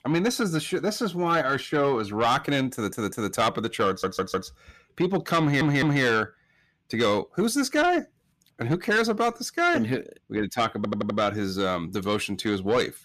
I mean this is the sh- this is why our show is rocking into the top of the charts people come here to go who's this guy and who cares about this guy we're going to talk about his um, devotion to his wife